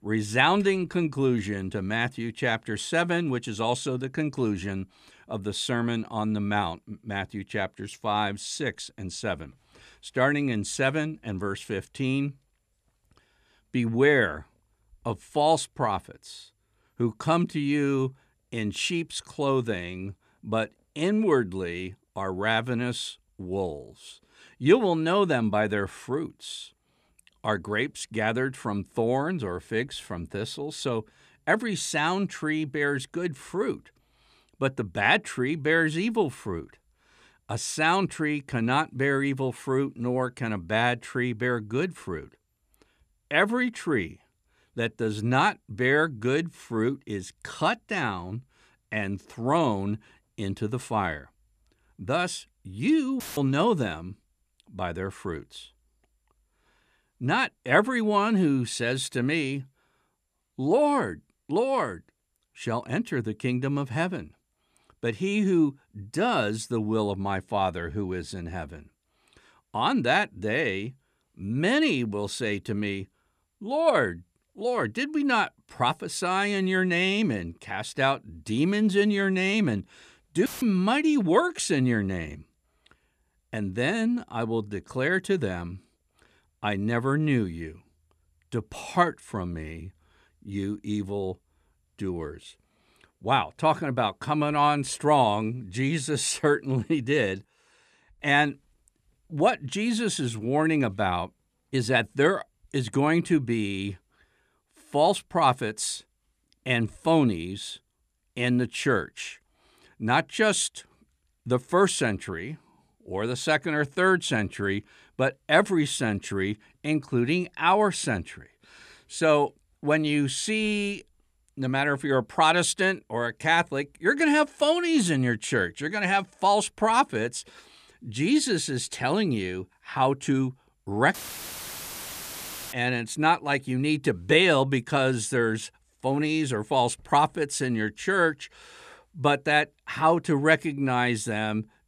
resounding conclusion to Matthew chapter 7, which is also the conclusion of the Sermon on the Mount, Matthew chapters 5, 6, and 7. Starting in 7 and verse 15, "Beware of false prophets." Who come to you in sheep's clothing, but inwardly are ravenous wolves. You will know them by their fruits. Are grapes gathered from thorns or figs from thistles? So every sound tree bears good fruit, but the bad tree bears evil fruit. A sound tree cannot bear evil fruit, nor can a bad tree bear good fruit. Every tree that does not bear good fruit is cut down and thrown into the fire thus you will know them by their fruits not everyone who says to me lord lord shall enter the kingdom of heaven but he who does the will of my father who is in heaven on that day many will say to me lord Lord, did we not prophesy in your name and cast out demons in your name and do mighty works in your name? And then I will declare to them, I never knew you. Depart from me, you evil doers. Wow, talking about coming on strong, Jesus certainly did. And what Jesus is warning about is that there is going to be False prophets and phonies in the church, not just the first century or the second or third century, but every century, including our century. So, when you see, no matter if you're a Protestant or a Catholic, you're going to have phonies in your church, you're going to have false prophets. Jesus is telling you how to recognize And it's not like you need to bail because there's phonies or false prophets in your church, but that how to recognize them